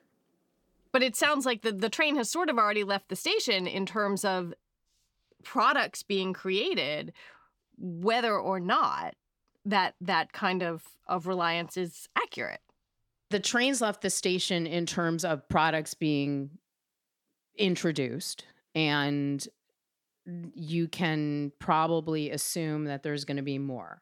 But it sounds like the, the train has sort of already left the station in terms of products being created, whether or not that that kind of, of reliance is accurate. The train's left the station in terms of products being introduced, and you can probably assume that there's going to be more.